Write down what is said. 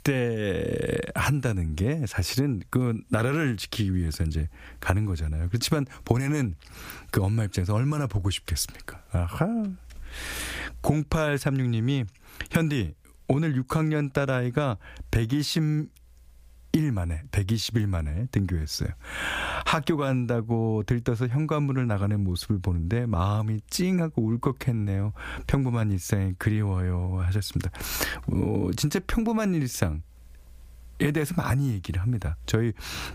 한다는 게 사실은 그 나라를 지키기 위해서 이제 가는 거잖아요 그렇지만 보내는 그 엄마 입장에서 얼마나 보고 싶겠습니까 아하 3 6 님이 현디 오늘 (6학년) 딸 아이가 (120) 1만에, 120일 만에 등교했어요. 학교 간다고 들떠서 현관문을 나가는 모습을 보는데 마음이 찡하고 울컥했네요. 평범한 일상이 그리워요. 하셨습니다. 어, 진짜 평범한 일상에 대해서 많이 얘기를 합니다. 저희